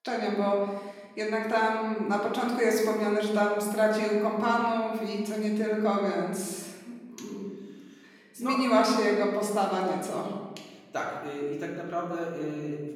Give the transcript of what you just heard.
bo jednak tam na początku jest wspomniane, że tam stracił kompanów i co nie tylko, więc... Zmieniła no. się jego postawa nieco. Tak, i tak naprawdę